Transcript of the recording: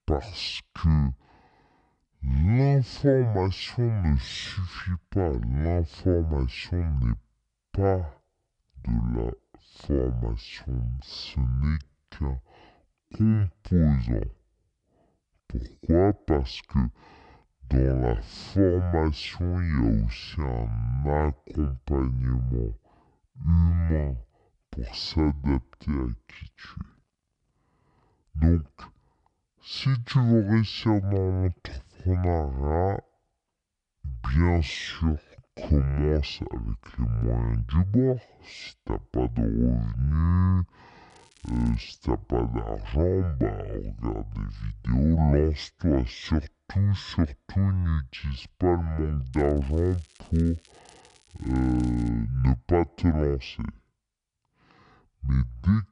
Parce que l'information ne suffit pas, l'information n'est pas de la formation, ce n'est qu'un composant. Pourquoi? Parce que dans la formation, il y a aussi un accompagnement humain pour s'adapter à qui tu es. Donc, si tu veux réussir dans l'entrepreneuriat, bien sûr, commence avec les moyens du bord. Si tu n'as pas de revenus, euh, si tu n'as pas d'argent, bah, regarde des vidéos, lance-toi. Surtout, surtout, n'utilise pas le manque d'argent pour euh, ne pas te lancer. Mais dès